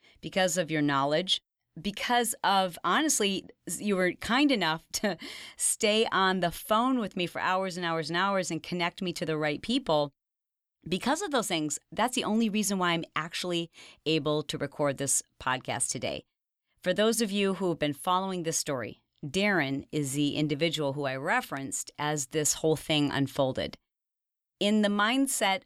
because of your knowledge because of honestly you were kind enough to stay on the phone with me for hours and hours and hours and connect me to the right people because of those things that's the only reason why i'm actually able to record this podcast today for those of you who have been following this story Darren is the individual who I referenced as this whole thing unfolded. In the mindset